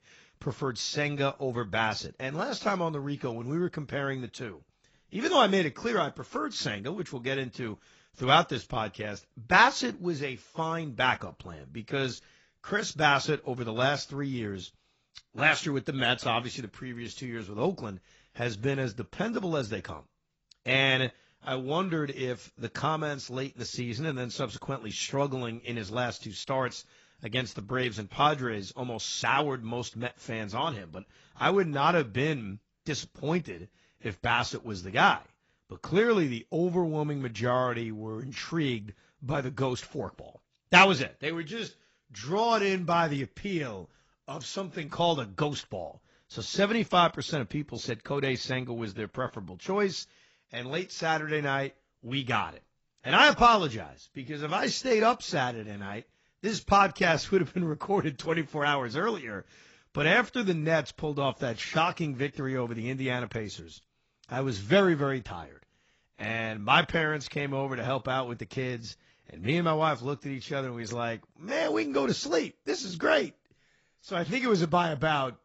preferred Senga over Bassett. And last time on the Rico, when we were comparing the two, even though I made it clear I preferred Senga, which we'll get into throughout this podcast, Bassett was a fine backup plan because Chris Bassett over the last three years last year with the mets obviously the previous two years with oakland has been as dependable as they come and i wondered if the comments late in the season and then subsequently struggling in his last two starts against the braves and padres almost soured most met fans on him but i would not have been disappointed if bassett was the guy but clearly the overwhelming majority were intrigued by the ghost forkball. that was it they were just drawn in by the appeal. Of something called a ghost ball. So 75% of people said Code single was their preferable choice. And late Saturday night, we got it. And I apologize because if I stayed up Saturday night, this podcast would have been recorded 24 hours earlier. But after the Nets pulled off that shocking victory over the Indiana Pacers, I was very, very tired. And my parents came over to help out with the kids. And me and my wife looked at each other and we was like, man, we can go to sleep. This is great. So I think it was by about